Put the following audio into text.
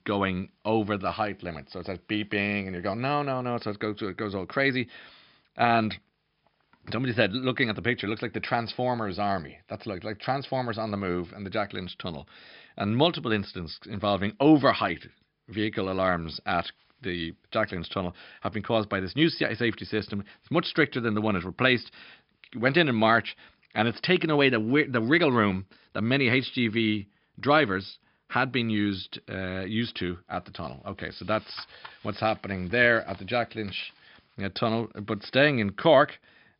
going over the height limit. So it's like beeping, and you're going no, no, no. So it goes, it goes all crazy, and. Somebody said, looking at the picture, it looks like the Transformers army. That's like, like Transformers on the move and the Jack Lynch Tunnel, and multiple incidents involving overheight vehicle alarms at the Jack Lynch Tunnel have been caused by this new safety system. It's much stricter than the one it replaced. It went in in March, and it's taken away the the wiggle room that many HGV drivers had been used uh, used to at the tunnel. Okay, so that's what's happening there at the Jack Lynch Tunnel. But staying in Cork.